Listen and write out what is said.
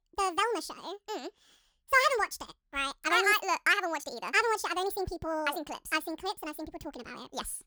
the Velma show mm. so I haven't watched it right I've only I, I, look I haven't watched it either. I haven't watched it. I've only seen people I've seen clips I've seen clips and I've seen people talking about it, yes.